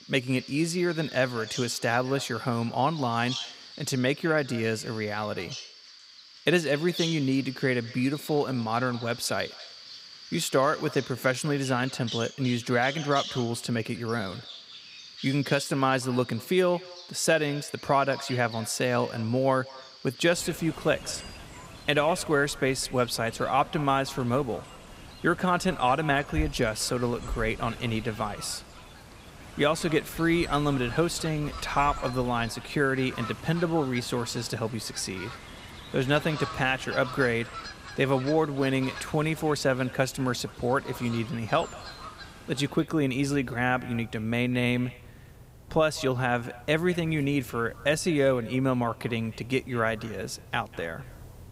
making it easier than ever to establish your home online and to make your ideas a reality it is everything you need to create a beautiful and modern website you start with a professionally designed template and use drag-and-drop tools to make it your own you can customize the look and feel the settings the products you have on sale and more with just a few clicks and all squarespace websites are optimized for mobile your content automatically adjusts so to look great on any device you also get free unlimited hosting top-of-the-line security and dependable resources to help you succeed there's nothing to patch or upgrade they have award-winning 24-7 customer support if you need any help let you quickly and easily grab a unique domain name Plus, you'll have everything you need for SEO and email marketing to get your ideas out there.